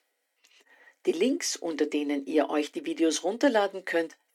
Die Links, unter denen ihr euch die Videos runterladen könnt,